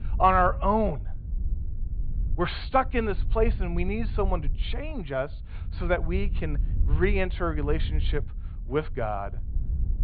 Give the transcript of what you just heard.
on our own. We're stuck in this place, and we need someone to change us so that we can reenter a relationship with God,